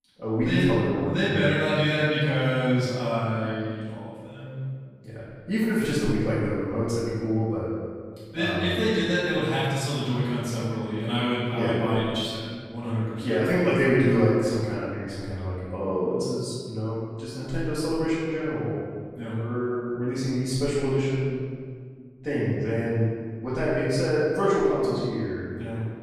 a Wii They'd, colored one. They like, better not do that because I need all of them. Yeah. Even if it's just the Wii like the remotes, that'd be cool, but um, if they did that, they would have to sell the joy separately, and I would I yeah. would buy each set one hundred percent. Yeah, I think like they would do like some kind of maybe some kind of like, oh, this is you know, just Nintendo celebration in general. Yeah. We're releasing these special edition things, and with that being said, virtual consoles here. Yeah,